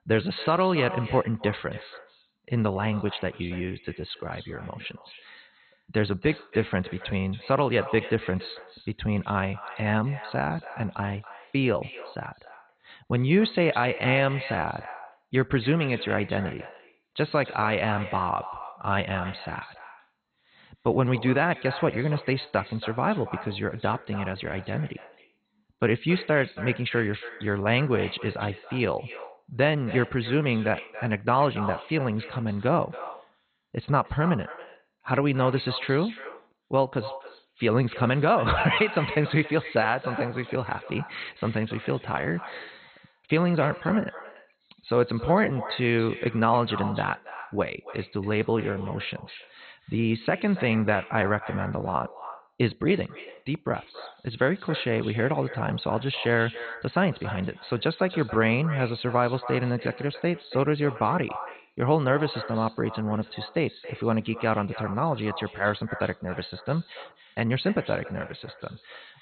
there's a subtle yet important difference. In the language that you use to describe your emotions, there's a big difference between subtle yet big difference between I am sad and I feel sad. When you say I am sad, you're presuming it's your identity, just like I am Bob, I am sad. But when we do that, guess what? You're gonna stay stuck in survival because you're adopting it as your identity. But if you start making sure your, your language is I feel, then you're presuming that and acknowledging that feelings come and go it's not permanent how do we know this is true well because feelings come and go right sometimes we feel sad sometimes we feel happy sometimes we feel tired feelings aren't permanent so it's important to acknowledge it in that way is to label your emotions the second thing that i recommend a lot is breathing Deep breaths. It's very cliche. We hear it all the time. So I'll just share the science behind it. So, just like your brain has a survival state and executive state, so does your body. Your whole nervous system operates in one of two states. If we want to geek out on the terminology, it's your parasympathetic nervous system and your sympathetic nervous system.